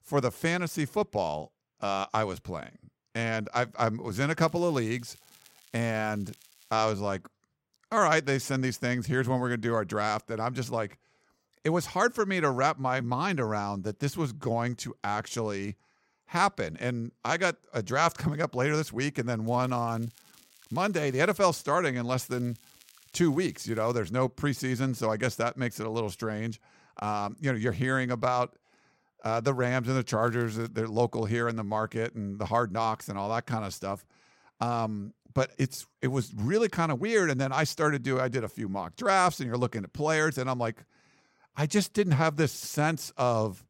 for the fantasy football uh, I was playing, and I, I was in a couple of leagues, and I was like, all right, they send these things. Here's when we're gonna do our draft, and I'm just like it was hard for me to wrap my mind around that this was going to actually happen and i got a draft coming up later this week and then one on monday the nfl starting in less than two weeks you know there's no preseason so i guess that makes it a little strange um, you know you're hearing about uh, the rams and the chargers they're local here in the market and the hard knocks and all that kind of stuff um, but it's it was really kind of weird and then i started doing i did a few mock drafts and you're looking at players and i'm like I just didn't have this sense of